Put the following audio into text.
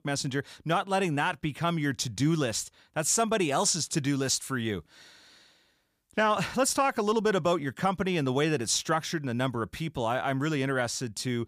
Messenger, not letting that become your to do list. That's somebody else's to do list for you. Now, let's talk a little bit about your company and the way that it's structured and the number of people. I, I'm really interested to